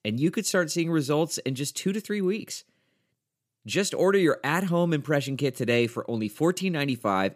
and you could start seeing results in just two to three weeks. Just order your at home impression kit today for only